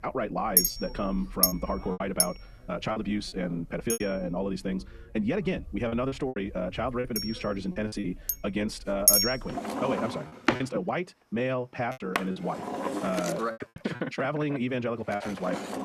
outright lies that come from the hardcore right about uh, child abuse and pedophilia and all of these things. And yet again, we have another story uh, child rape and abuse charges in Tennessee against uh, a drag queen. Oh, wait, I'm sorry. Against a white male pastor and his wife. Uh, right, Uh tra- Traveling evangelical pastor and his wife.